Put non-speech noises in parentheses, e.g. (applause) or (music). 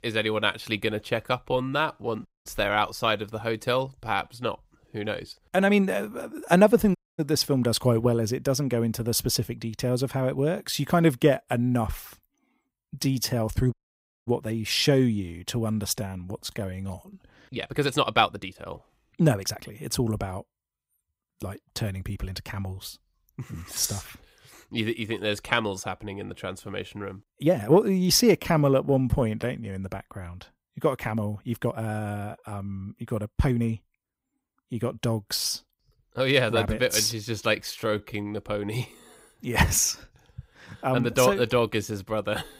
is anyone actually going to check up on that once they're outside of the hotel? Perhaps not. Who knows? And I mean, uh, another thing that this film does quite well is it doesn't go into the specific details of how it works. You kind of get enough detail through what they show you to understand what's going on. Yeah, because it's not about the detail. No, exactly. It's all about like turning people into camels, and stuff. (laughs) you, th- you think there's camels happening in the transformation room? Yeah. Well, you see a camel at one point, don't you, in the background? You've got a camel. You've got a um, you've got a pony. You got dogs. Oh yeah, that's a bit where she's just like stroking the pony. (laughs) yes. Um, and the dog, so, the dog is his brother.